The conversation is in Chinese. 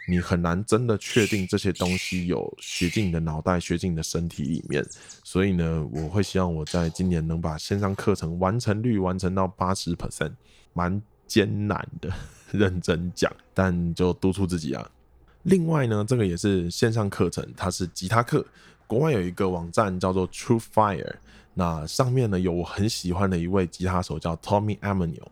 你很难真的确定这些东西有学进你的脑袋，学进你的身体里面。所以呢，我会希望我在今年能把线上课程完成率完成到八十 percent，蛮艰难的，呵呵认真讲，但就督促自己啊。另外呢，这个也是线上课程，它是吉他课。国外有一个网站叫做 True Fire，那上面呢有我很喜欢的一位吉他手叫 Tommy a m e n u